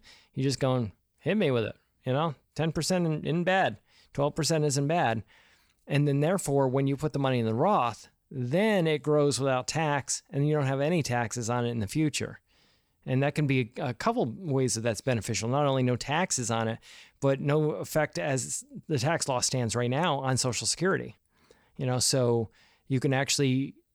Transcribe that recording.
You're just going hit me with it. You know, 10% isn't bad. 12% isn't bad. And then, therefore, when you put the money in the Roth, then it grows without tax, and you don't have any taxes on it in the future. And that can be a couple ways that that's beneficial. Not only no taxes on it, but no effect as the tax law stands right now on social security. You know, so you can actually